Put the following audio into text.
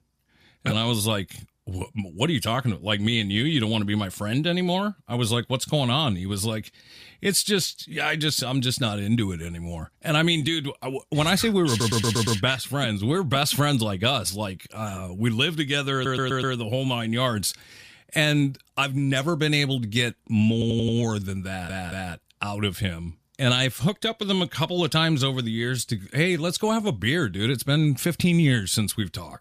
And I was like, what are you talking about? Like me and you, you don't want to be my friend anymore. I was like, what's going on? He was like, it's just, I just, I'm just not into it anymore. And I mean, dude, when I say we were best friends, we're best friends like us. Like, uh, we live together the whole nine yards and I've never been able to get more than that. Out of him, and I've hooked up with him a couple of times over the years to hey, let's go have a beer, dude. It's been 15 years since we've